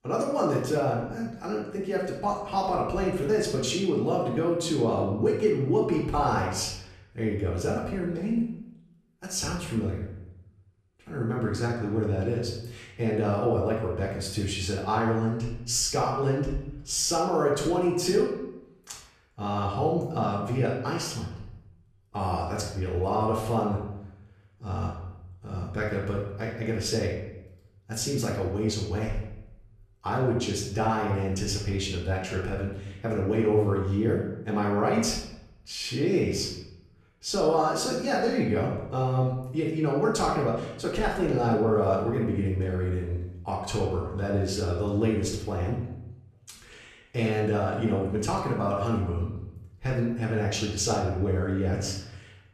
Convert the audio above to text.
another one that uh, I don't think you have to hop on a plane for this, but she would love to go to uh, Wicked Whoopie Pies there you go is that up here in maine that sounds familiar I'm trying to remember exactly where that is and uh, oh i like rebecca's too she said ireland scotland summer of 22 uh, home uh, via iceland ah oh, that's going to be a lot of fun uh, uh, becca but i, I got to say that seems like a ways away i would just die in anticipation of that trip having, having to wait over a year am i right jeez so, uh, so yeah, there you go. Um, you, you know, we're talking about. So, Kathleen and I were uh, we're going to be getting married in October. That is uh, the latest plan. And uh, you know, we've been talking about honeymoon, haven't haven't actually decided where yet.